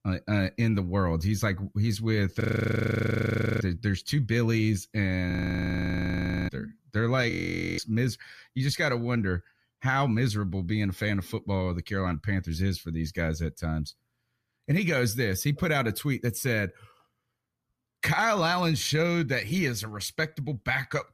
uh, in the world, he's like he's with There's two Billies and Panther. They're like most mis. You just gotta wonder how miserable being a fan of football or the Carolina Panthers is for these guys at times. And he goes, this. He put out a tweet that said. Kyle Allen showed that he is a respectable backup